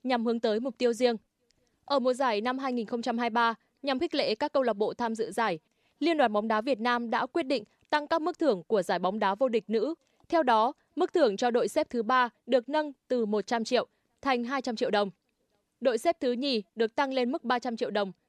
nhằm hướng tới mục tiêu riêng. Ở mùa giải năm 2023, nhằm khích lệ các câu lạc bộ tham dự giải Liên đoàn bóng đá Việt Nam đã quyết định tăng các mức thưởng của giải bóng đá vô địch nữ. Theo đó, mức thưởng cho đội xếp thứ ba được nâng từ 100 triệu thành 200 triệu đồng. Đội xếp thứ nhì được tăng lên mức 300 triệu đồng